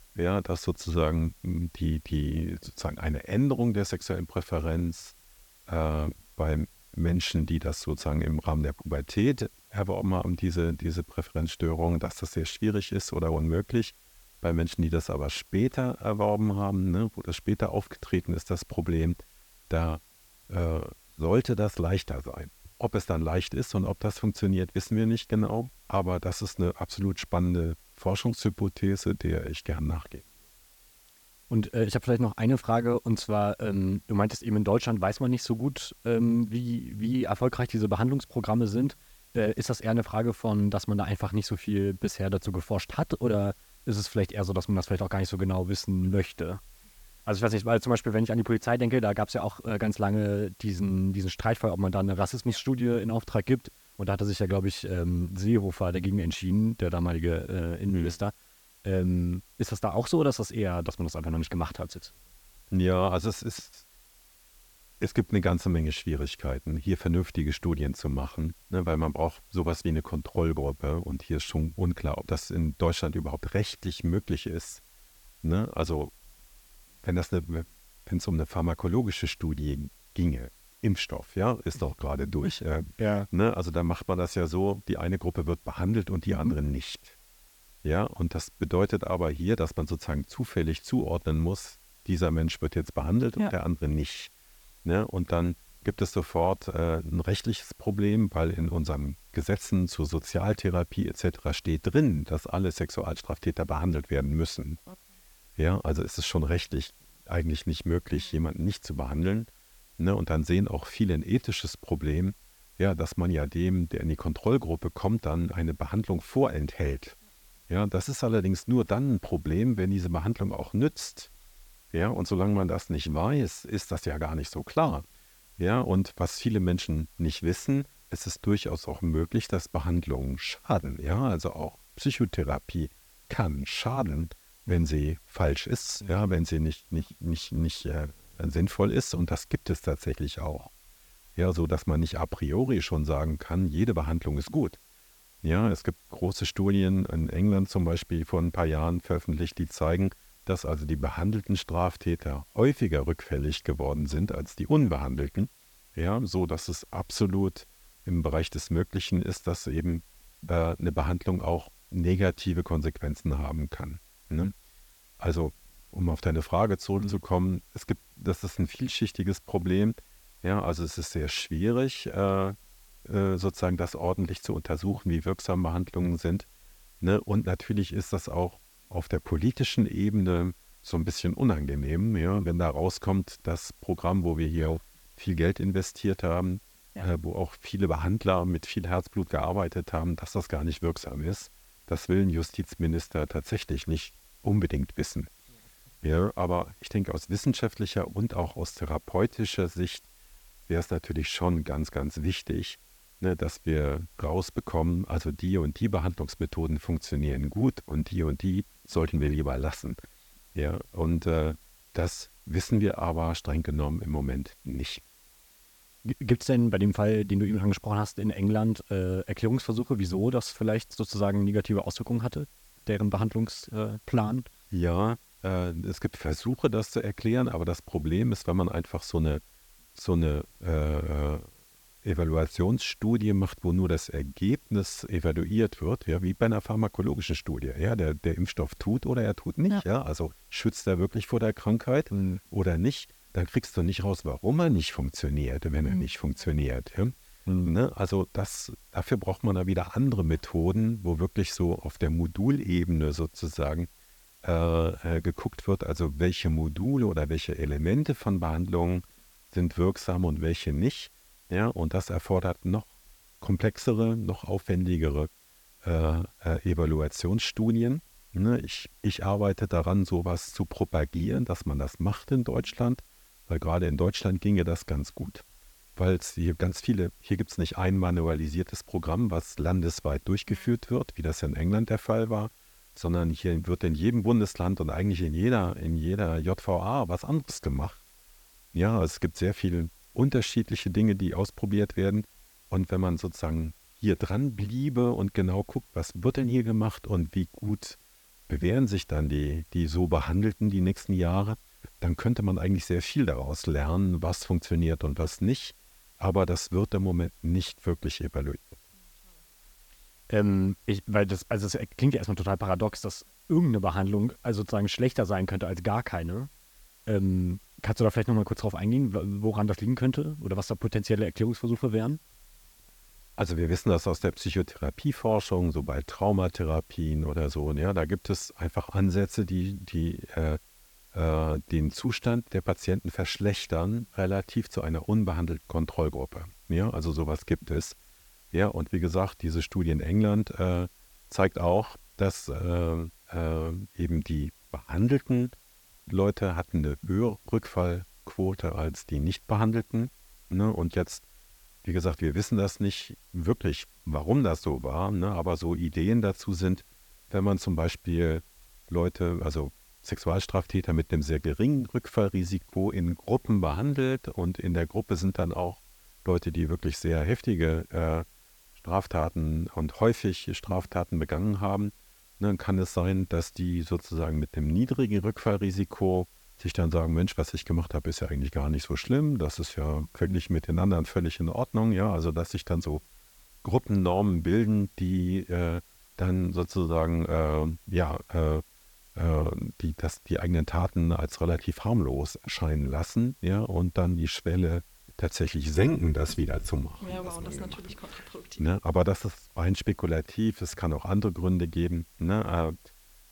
ja, dass sozusagen die, die, sozusagen, eine Änderung der sexuellen Präferenz bei Menschen, die das sozusagen im Rahmen der Pubertät erworben haben, diese, diese Präferenzstörungen, dass das sehr schwierig ist oder unmöglich. Bei Menschen, die das aber später erworben haben, wo ne, das später aufgetreten ist, das Problem, da äh, sollte das leichter sein. Ob es dann leicht ist und ob das funktioniert, wissen wir nicht genau. Aber das ist eine absolut spannende Forschungshypothese, der ich gern nachgehe. Und äh, ich habe vielleicht noch eine Frage, und zwar, ähm, du meintest eben, in Deutschland weiß man nicht so gut, ähm, wie, wie erfolgreich diese Behandlungsprogramme sind. Äh, ist das eher eine Frage von, dass man da einfach nicht so viel bisher dazu geforscht hat? Oder ist es vielleicht eher so, dass man das vielleicht auch gar nicht so genau wissen möchte? Also, ich weiß nicht, weil zum Beispiel, wenn ich an die Polizei denke, da gab es ja auch äh, ganz lange diesen, diesen Streitfall, ob man da eine Rassismusstudie in Auftrag gibt. Und da hatte sich ja, glaube ich, ähm, Seehofer dagegen entschieden, der damalige äh, Innenminister. Ähm, ist das da auch so dass das eher, dass man das einfach noch nicht gemacht hat? Ja, also es, ist, es gibt eine ganze Menge Schwierigkeiten, hier vernünftige Studien zu machen, ne, weil man braucht sowas wie eine Kontrollgruppe und hier ist schon unklar, ob das in Deutschland überhaupt rechtlich möglich ist. Ne? Also, wenn es um eine pharmakologische Studie ginge, Impfstoff, ja, ist doch gerade durch. Äh, ja. ne? Also, da macht man das ja so: die eine Gruppe wird behandelt und die andere nicht. Ja, und das bedeutet aber hier, dass man sozusagen zufällig zuordnen muss, dieser Mensch wird jetzt behandelt ja. und der andere nicht. Ne? Und dann gibt es sofort äh, ein rechtliches Problem, weil in unseren Gesetzen zur Sozialtherapie etc. steht drin, dass alle Sexualstraftäter behandelt werden müssen. Okay. Ja, also ist es schon rechtlich eigentlich nicht möglich, jemanden nicht zu behandeln. Ne? Und dann sehen auch viele ein ethisches Problem, ja, dass man ja dem, der in die Kontrollgruppe kommt, dann eine Behandlung vorenthält. Ja, das ist allerdings nur dann ein Problem, wenn diese Behandlung auch nützt. Ja, und solange man das nicht weiß, ist das ja gar nicht so klar. Ja, und was viele Menschen nicht wissen, ist ist durchaus auch möglich, dass Behandlungen schaden. Ja, also auch Psychotherapie kann schaden, wenn sie falsch ist, ja, wenn sie nicht, nicht, nicht, nicht äh, sinnvoll ist und das gibt es tatsächlich auch. Ja, so dass man nicht a priori schon sagen kann, jede Behandlung ist gut. Ja, es gibt große Studien in England zum Beispiel vor ein paar Jahren veröffentlicht, die zeigen, dass also die behandelten Straftäter häufiger rückfällig geworden sind als die unbehandelten. Ja, so dass es absolut im Bereich des Möglichen ist, dass eben äh, eine Behandlung auch negative Konsequenzen haben kann. Ne? Mhm. Also, um auf deine Frage zu, mhm. zu kommen, es gibt, das ist ein vielschichtiges Problem. Ja, also es ist sehr schwierig. Äh, sozusagen das ordentlich zu untersuchen, wie wirksam Behandlungen sind. Ne? Und natürlich ist das auch auf der politischen Ebene so ein bisschen unangenehm, ja? wenn da rauskommt das Programm, wo wir hier viel Geld investiert haben, ja. wo auch viele Behandler mit viel Herzblut gearbeitet haben, dass das gar nicht wirksam ist. Das will ein Justizminister tatsächlich nicht unbedingt wissen. Ja. Ja, aber ich denke aus wissenschaftlicher und auch aus therapeutischer Sicht wäre es natürlich schon ganz, ganz wichtig, Ne, dass wir rausbekommen, also die und die Behandlungsmethoden funktionieren gut und die und die sollten wir lieber lassen, ja. Und äh, das wissen wir aber streng genommen im Moment nicht. Gibt es denn bei dem Fall, den du eben angesprochen hast in England äh, Erklärungsversuche, wieso das vielleicht sozusagen negative Auswirkungen hatte, deren Behandlungsplan? Äh, ja, äh, es gibt Versuche, das zu erklären, aber das Problem ist, wenn man einfach so eine, so eine äh, Evaluationsstudie macht, wo nur das Ergebnis evaluiert wird, ja, wie bei einer pharmakologischen Studie, ja, der, der Impfstoff tut oder er tut nicht, ja. Ja, Also schützt er wirklich vor der Krankheit mhm. oder nicht, dann kriegst du nicht raus, warum er nicht funktioniert, wenn mhm. er nicht funktioniert. Ja. Mhm. Also das, dafür braucht man da wieder andere Methoden, wo wirklich so auf der Modulebene sozusagen äh, äh, geguckt wird, also welche Module oder welche Elemente von Behandlungen sind wirksam und welche nicht. Ja, und das erfordert noch komplexere, noch aufwendigere äh, Evaluationsstudien. Ne, ich, ich arbeite daran, sowas zu propagieren, dass man das macht in Deutschland, weil gerade in Deutschland ginge das ganz gut. Weil es hier ganz viele, hier gibt es nicht ein manualisiertes Programm, was landesweit durchgeführt wird, wie das in England der Fall war, sondern hier wird in jedem Bundesland und eigentlich in jeder, in jeder JVA was anderes gemacht. Ja, es gibt sehr viele unterschiedliche Dinge, die ausprobiert werden. Und wenn man sozusagen hier dran bliebe und genau guckt, was wird denn hier gemacht und wie gut bewähren sich dann die, die so Behandelten die nächsten Jahre, dann könnte man eigentlich sehr viel daraus lernen, was funktioniert und was nicht. Aber das wird im Moment nicht wirklich evaluiert. Ähm, ich, weil das, also es klingt ja erstmal total paradox, dass irgendeine Behandlung also sozusagen schlechter sein könnte als gar keine. Ähm, Kannst du da vielleicht noch mal kurz drauf eingehen, woran das liegen könnte oder was da potenzielle Erklärungsversuche wären? Also wir wissen das aus der Psychotherapieforschung, so bei Traumatherapien oder so. Ja, Da gibt es einfach Ansätze, die, die äh, äh, den Zustand der Patienten verschlechtern relativ zu einer unbehandelten Kontrollgruppe. Ja, also sowas gibt es. Ja, Und wie gesagt, diese Studie in England äh, zeigt auch, dass äh, äh, eben die Behandelten Leute hatten eine höhere Rückfallquote als die nicht behandelten. Ne? Und jetzt, wie gesagt, wir wissen das nicht wirklich, warum das so war. Ne? Aber so Ideen dazu sind, wenn man zum Beispiel Leute, also Sexualstraftäter mit einem sehr geringen Rückfallrisiko in Gruppen behandelt. Und in der Gruppe sind dann auch Leute, die wirklich sehr heftige äh, Straftaten und häufig Straftaten begangen haben dann kann es sein, dass die sozusagen mit dem niedrigen Rückfallrisiko sich dann sagen, Mensch, was ich gemacht habe, ist ja eigentlich gar nicht so schlimm, das ist ja völlig miteinander und völlig in Ordnung. Ja, also dass sich dann so Gruppennormen bilden, die äh, dann sozusagen äh, ja, äh, die, dass die eigenen Taten als relativ harmlos erscheinen lassen ja, und dann die Schwelle, tatsächlich senken das wieder zu machen. Ja, wow, das ist natürlich ne? Aber das ist rein spekulativ. Es kann auch andere Gründe geben. Ne? Äh,